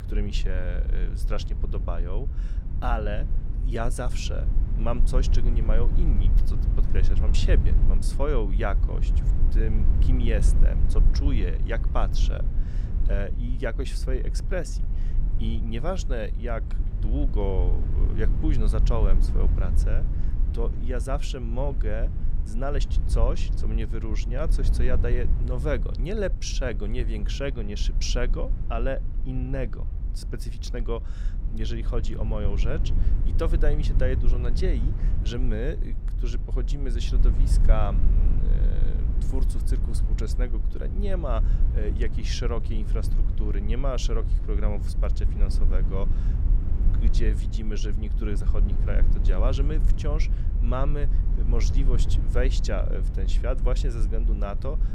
które mi się strasznie podobają. Ale ja zawsze mam coś, czego nie mają inni, to co Ty podkreślasz. Mam siebie, mam swoją jakość. Tym, kim jestem, co czuję, jak patrzę e, i jakoś w swojej ekspresji. I nieważne, jak długo, jak późno zacząłem swoją pracę, to ja zawsze mogę znaleźć coś, co mnie wyróżnia coś, co ja daję nowego nie lepszego, nie większego, nie szybszego ale innego. Specyficznego, jeżeli chodzi o moją rzecz, i to wydaje mi się daje dużo nadziei, że my, którzy pochodzimy ze środowiska twórców cyrku współczesnego, które nie ma jakiejś szerokiej infrastruktury, nie ma szerokich programów wsparcia finansowego. Gdzie widzimy, że w niektórych zachodnich krajach to działa, że my wciąż mamy możliwość wejścia w ten świat, właśnie ze względu na to,